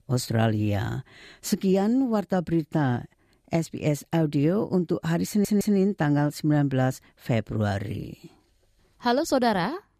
Australia. Sekian warta berita. SBS Audio untuk hari Senin tanggal 19 Februari. Halo saudara,